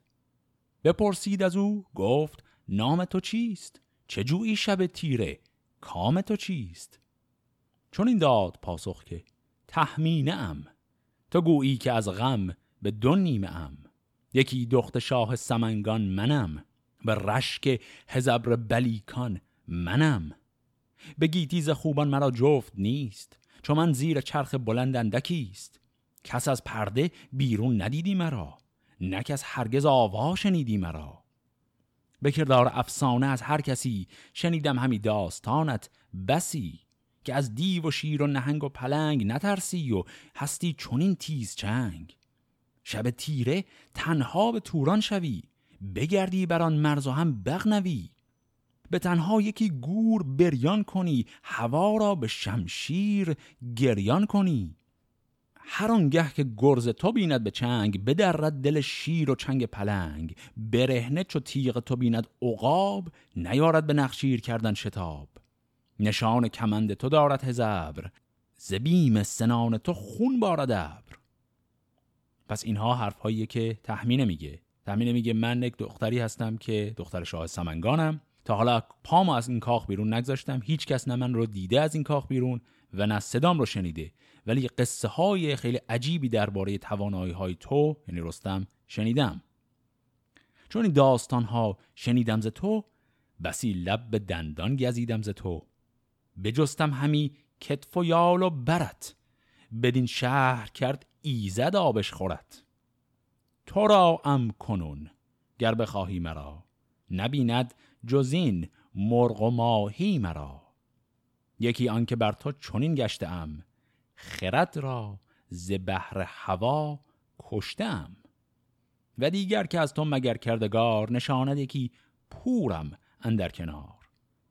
بپرسید از او گفت نام تو چیست چه جویی شب تیره کام تو چیست چون این داد پاسخ که تحمینه ام تو گویی که از غم به دو نیمه هم. یکی دخت شاه سمنگان منم و رشک هزبر بلیکان منم به گیتیز خوبان مرا جفت نیست چون من زیر چرخ بلند اندکی است کس از پرده بیرون ندیدی مرا نکس هرگز آوا شنیدی مرا بکردار افسانه از هر کسی شنیدم همی داستانت بسی که از دیو و شیر و نهنگ و پلنگ نترسی و هستی چونین تیز چنگ شب تیره تنها به توران شوی بگردی بران مرز و هم بغنوی به تنها یکی گور بریان کنی هوا را به شمشیر گریان کنی هر آنگه که گرز تو بیند به چنگ به درد دل شیر و چنگ پلنگ برهنه چو تیغ تو بیند عقاب نیارد به نقشیر کردن شتاب نشان کمند تو دارد هزبر زبیم سنان تو خون بارد ابر پس اینها حرف هاییه که تحمیل میگه تحمیل میگه من یک دختری هستم که دختر شاه سمنگانم تا حالا پامو از این کاخ بیرون نگذاشتم هیچکس کس نه من رو دیده از این کاخ بیرون و نه صدام رو شنیده ولی قصه های خیلی عجیبی درباره توانایی های تو یعنی رستم شنیدم چون این داستان ها شنیدم ز تو بسی لب به دندان گزیدم ز تو بجستم همی کتف و یال و برت بدین شهر کرد ایزد آبش خورد تو را ام کنون گر بخواهی مرا نبیند جزین مرغ و ماهی مرا یکی آنکه بر تو چنین گشتم، ام خرد را ز بحر هوا کشتم. و دیگر که از تو مگر کردگار نشاند یکی پورم اندر کنار